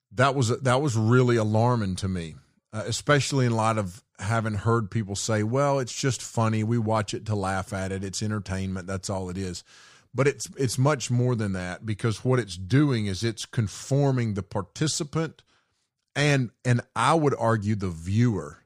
that was that was really alarming to me, especially in light of having heard people say, "Well, it's just funny. We watch it to laugh at it. It's entertainment. That's all it is." But it's it's much more than that because what it's doing is it's conforming the participant and and I would argue the viewer,